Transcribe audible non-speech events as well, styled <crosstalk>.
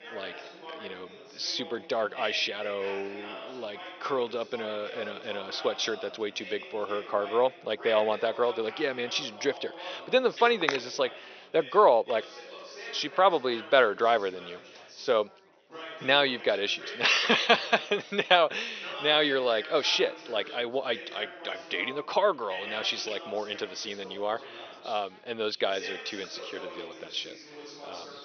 like you know, super dark eyeshadow, like curled up in a in a in a sweatshirt that's way too big for her car girl. Like they all want that girl. They're like, yeah, man, she's a drifter. But then the funny thing is, it's like that girl, like she probably is better a driver than you. So now you've got issues <laughs> now now you're like oh shit like i am I, I, dating the car girl and now she's like more into the scene than you are um and those guys are too insecure to deal with that shit um